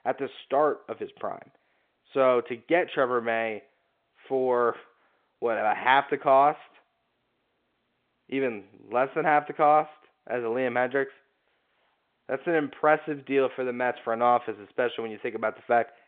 at the start of his prime. So, to get Trevor May for, what, a half the cost? Even less than half the cost as a Liam Hendricks? That's an impressive deal for the Mets front office, especially when you think about the fact